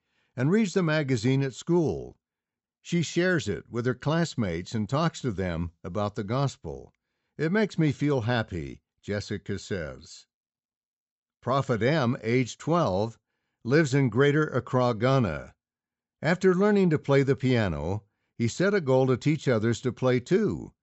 and reads the magazine at school. She shares it with her classmates and talks to them about the gospel. It makes me feel happy, Jessica says. Prophet M, age 12, lives in Greater Accra, Ghana. After learning to play the piano, he set a goal to teach others to play too.